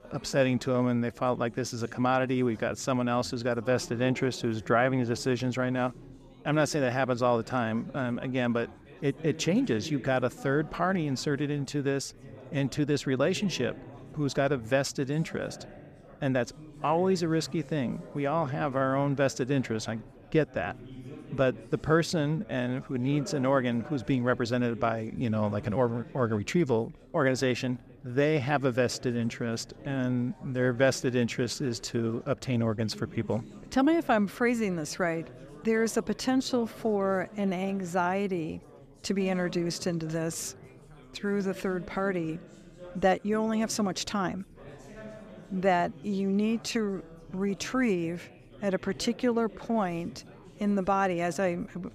Upsetting to them, and they felt like this is a commodity. We've got someone else who's got a vested interest who's driving the decisions right now. I'm not saying that happens all the time, um, again, but it, it changes. You've got a third party inserted into this into this relationship who's got a vested interest, and that's always a risky thing. We all have our own vested interests. I get that, but the person and who needs an organ who's being represented by you know like an organ retrieval organization. They have a vested interest, and their vested interest is to obtain organs for people. Tell me if I'm phrasing this right. There is a potential for an anxiety to be introduced into this through the third party that you only have so much time that you need to retrieve at a particular point in the body. As I